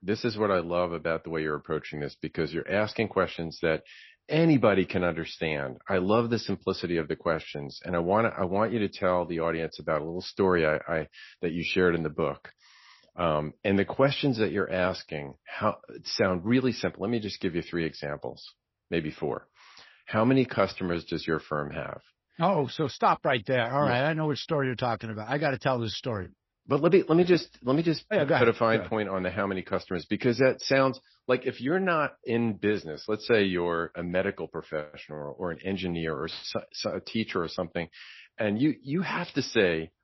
this is what I love about the way you're approaching this because you're asking questions that anybody can understand. I love the simplicity of the questions, and I want to I want you to tell the audience about a little story I, I, that you shared in the book. Um, and the questions that you're asking how, sound really simple. Let me just give you three examples, maybe four. How many customers does your firm have? oh so stop right there all yeah. right i know which story you're talking about i got to tell this story but let me let me just let me just put oh, a fine go point ahead. on the how many customers because that sounds like if you're not in business let's say you're a medical professional or an engineer or a teacher or something and you you have to say